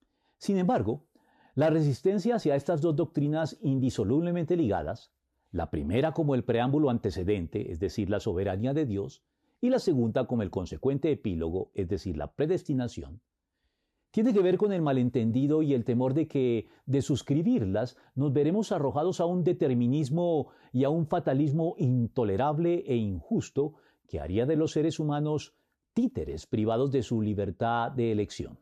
Sin embargo, la resistencia hacia estas dos doctrinas indisolublemente ligadas, la primera como el preámbulo antecedente, es decir, la soberanía de Dios, y la segunda como el consecuente epílogo es decir la predestinación tiene que ver con el malentendido y el temor de que de suscribirlas nos veremos arrojados a un determinismo y a un fatalismo intolerable e injusto que haría de los seres humanos títeres privados de su libertad de elección